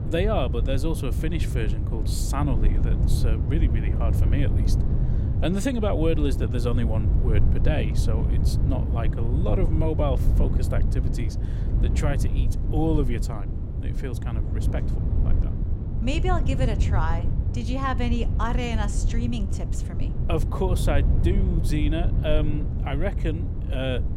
They are, but there's also a Finnish version called sanoli that's uh, really, really hard for me at least. And the thing about Wordle is that there's only one word per day, so it's not like a lot of mobile focused activities that try to eat all of your time. It feels kind of respectful like that. Maybe I'll give it a try. Did you have any Arena streaming tips for me? Of course I do, Zina. Um, I reckon uh,